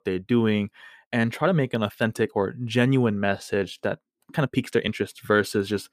they're doing and try to make an authentic or genuine message that kind of piques their interest versus just